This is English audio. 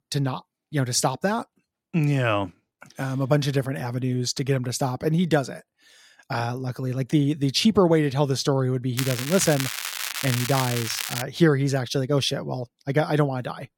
to not, you know, to stop that. Yeah. Um, a bunch of different avenues to get them to stop, and he does it. Uh, luckily, like the the cheaper way to tell the story would be he doesn't listen and he dies. Uh here he's actually like, Oh shit, well, I got I don't want to die.